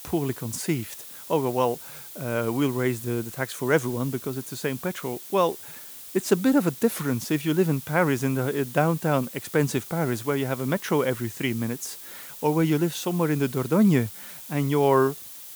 poorly conceived. Oh, well, uh, we'll raise the, the tax for everyone because it's the same petrol. Well, it's a bit of a difference if you live in Paris, in the downtown expensive Paris, where you have a metro every three minutes, or where you live somewhere in the Dordogne and you're